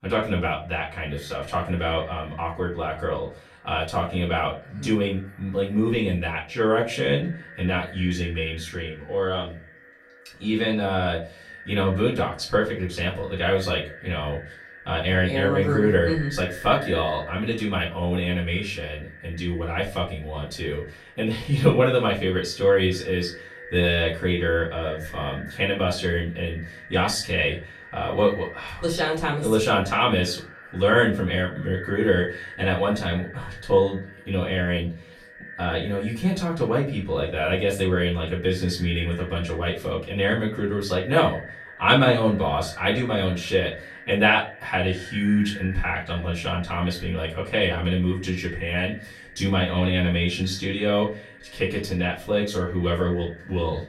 I'm talking about that kind of stuff. Talking about um, awkward black girl, uh, talking about Mm -hmm. doing like moving in that direction and not using mainstream or um, even uh, you know Boondocks. Perfect example. The guy was like, you know, uh, Aaron Aaron McGruder, mm -hmm. was like, "Fuck y'all, I'm gonna do my own animation and do what I fucking want to." And you know, one of my favorite stories is the creator of um Cannon Buster and, and yasuke uh what, what Lashawn Thomas Lashawn Thomas learned from Aaron McGruder and at one time told you know Aaron uh, you know you can't talk to white people like that i guess they were in like a business meeting with a bunch of white folk and Aaron McGruder was like no I'm my own boss. I do my own shit. And that had a huge impact on Leshawn Thomas being like, okay, I'm going to move to Japan, do my own animation studio, kick it to Netflix or whoever will, will